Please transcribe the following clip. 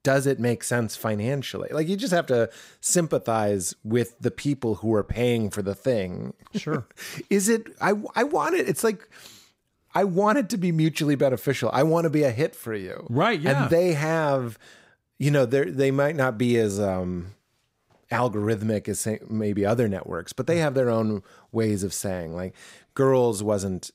does it make sense financially like you just have to sympathize with the people who are paying for the thing sure is it i i want it it's like i want it to be mutually beneficial i want to be a hit for you right yeah and they have you know they they might not be as um Algorithmic as maybe other networks, but they have their own ways of saying. Like, girls wasn't